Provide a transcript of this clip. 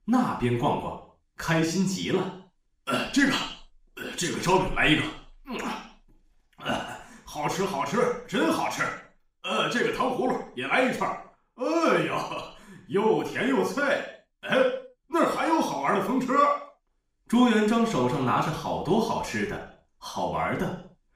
那边逛逛，开心极了。呃，这个，呃，这个烧饼来一个。嗯，啊，好吃，好吃，真好吃。呃，这个糖葫芦也来一串，哎呦，又甜又脆。哎，那儿还有好玩的风车。朱元璋手上拿着好多好吃的、好玩的